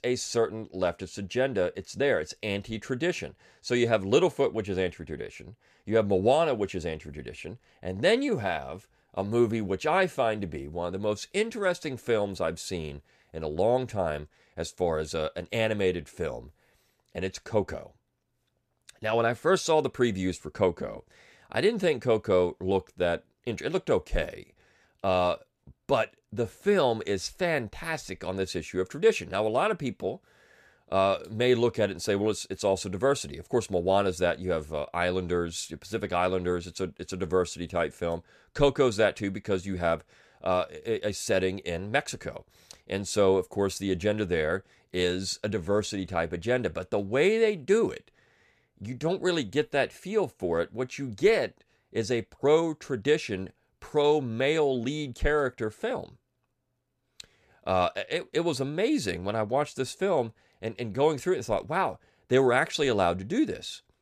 a certain leftist agenda. It's there. It's anti tradition. So you have Littlefoot, which is anti tradition. You have Moana, which is anti tradition. And then you have a movie which I find to be one of the most interesting films I've seen in a long time as far as a, an animated film. And it's Coco. Now, when I first saw the previews for Coco, I didn't think Coco looked that interesting. It looked okay. Uh, but the film is fantastic on this issue of tradition. Now, a lot of people uh, may look at it and say, well, it's, it's also diversity. Of course, Moana's is that. You have uh, islanders, Pacific Islanders, it's a, it's a diversity type film. Coco's that too, because you have uh, a, a setting in Mexico. And so, of course, the agenda there is a diversity type agenda. But the way they do it, you don't really get that feel for it. What you get is a pro tradition pro-male lead character film uh, it, it was amazing when i watched this film and, and going through it i thought wow they were actually allowed to do this